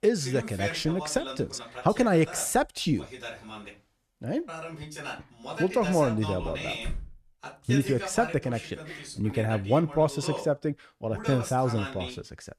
is the connection acceptance. How can I accept you? Right? We'll talk more in detail about that. We need to accept the connection, and you can have one process accepting or a ten thousand process